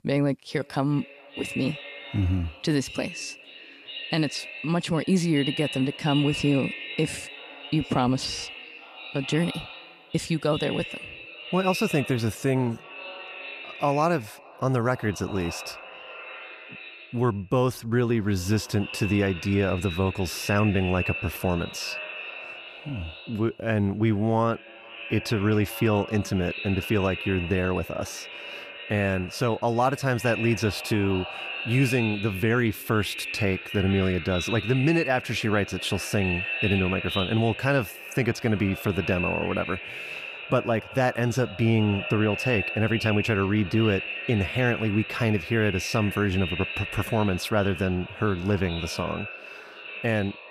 being like, Here, come with me mm-hmm. to this place. And it's much more easier to get them to come with you if you promise a journey, if you go there with them. Well, I also think there's a thing a lot of, on the records at least, we're both really resistant to the idea of the vocals sounding like a performance. Hmm. We, and we want it to really feel intimate and to feel like you're there with us. And so a lot of times that leads us to using the very first take that Amelia does. Like the minute after she writes it she'll sing it into a microphone and we'll kind of think it's going to be for the demo or whatever. But like that ends up being the real take and every time we try to redo it inherently we kind of hear it as some version of a per- performance rather than her living the song. And